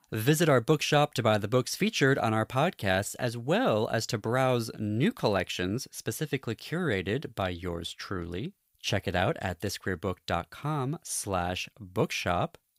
Visit our bookshop to buy the books featured on our podcasts as well as to browse new collections specifically curated by yours truly. Check it out at thisqueerbook.com slash bookshop.